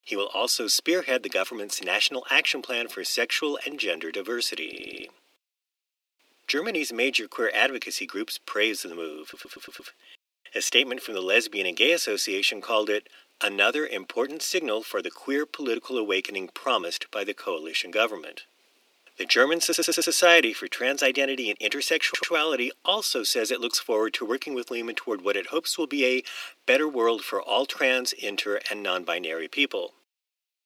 He will also spearhead the government's National Action Plan for Sexual and Gender Diversity. Germany's major queer advocacy groups praised the move. A statement from the Lesbian and Gay Association called it another important signal for the queer political awakening promised by the coalition government. The German Society for Trans Identity and Intersexuality also says it looks forward to working with Lehman toward what it hopes will be a better world for all trans, inter, and non binary people.